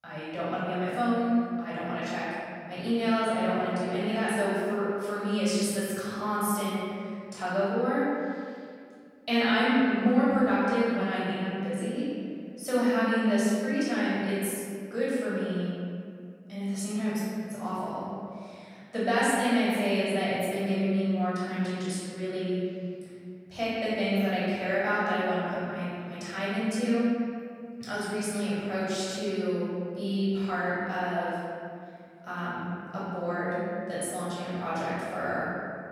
I don't want to be on my phone, I don't want to check my emails, I don't want to do any of that. So for for me it's just this constant tug of war. And I'm more productive when I am busy. So having this free time, it's good for me. And at the same time, it's, it's awful. The best thing I'd say is that it's been giving me more time to just really pick the things that I care about that I want to put my my time into. I was recently approached to be part of um, a board that's launching a project for